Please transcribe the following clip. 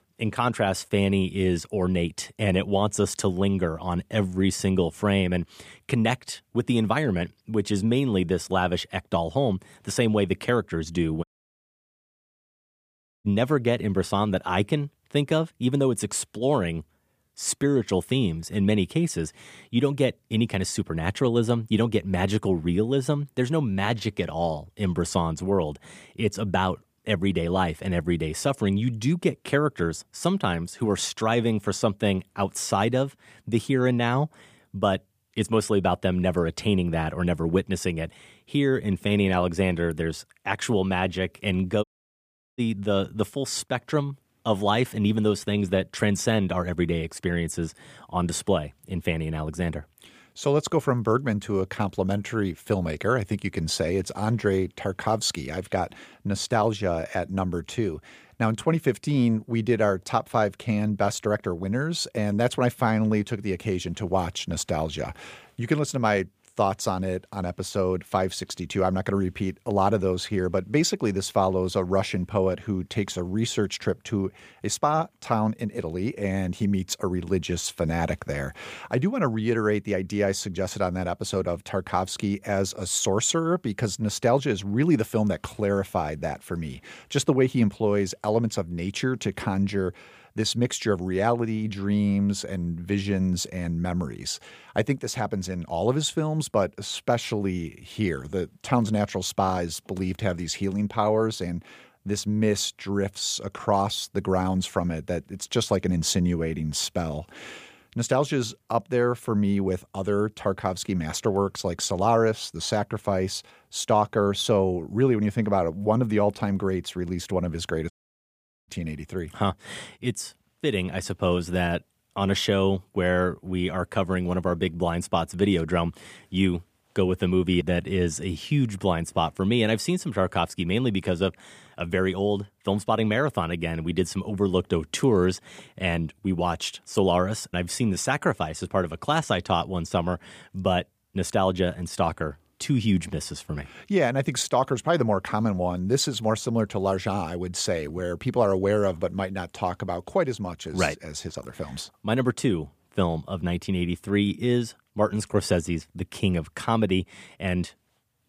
In contrast, Fanny is ornate, and it wants us to linger on every single frame and connect with the environment, which is mainly this lavish Ekdal home, the same way the characters do when never get in Bresson that I can think of, even though it's exploring spiritual themes in many cases, you don't get any kind of supernaturalism you don 't get magical realism there's no magic at all in brasson 's world it 's about everyday life and everyday suffering you do get characters sometimes who are striving for something outside of the here and now but it's mostly about them never attaining that or never witnessing it here in fanny and alexander there's actual magic and ghosts really the the full spectrum of life and even those things that transcend our everyday experiences on display in fanny and alexander so let's go from bergman to a complimentary filmmaker i think you can say it's andrei tarkovsky i've got nostalgia at number two now in 2015 we did our top five can best director winners and that's when i finally took the occasion to watch nostalgia you can listen to my Thoughts on it on episode 562. I'm not going to repeat a lot of those here, but basically, this follows a Russian poet who takes a research trip to a spa town in Italy and he meets a religious fanatic there. I do want to reiterate the idea I suggested on that episode of Tarkovsky as a sorcerer because nostalgia is really the film that clarified that for me. Just the way he employs elements of nature to conjure. This mixture of reality dreams and visions and memories. I think this happens in all of his films, but especially here. The Town's Natural Spies believed to have these healing powers and this mist drifts across the grounds from it that it's just like an insinuating spell. Nostalgia is up there for me with other Tarkovsky masterworks like Solaris, The Sacrifice, Stalker. So, really, when you think about it, one of the all time greats released one of his greatest 1983. Huh. It's fitting, I suppose, that on a show where we are covering one of our big blind spots, Video Drum, you go with a movie that is a huge blind spot for me and i've seen some tarkovsky mainly because of a very old film spotting marathon again we did some overlooked tours and we watched solaris and i've seen the sacrifice as part of a class i taught one summer but nostalgia and stalker two huge misses for me yeah and i think stalker is probably the more common one this is more similar to l'argent i would say where people are aware of but might not talk about quite as much as, right as his other films my number two film of 1983 is Martin Scorsese's The King of Comedy, and